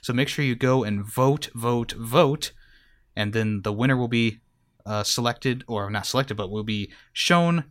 So make sure you go and vote, vote, vote, and then the winner will be uh, selected, or not selected, but will be shown,